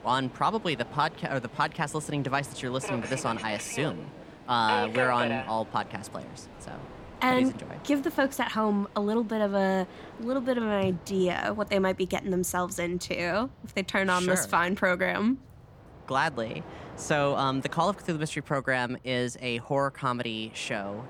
on probably the podcast or the podcast listening device that you're listening to this on i assume uh, we're on all podcast players so and enjoy. give the folks at home a little bit of a, a little bit of an idea of what they might be getting themselves into if they turn on sure. this fine program Gladly. So, um, the Call of Cthulhu mystery program is a horror comedy show.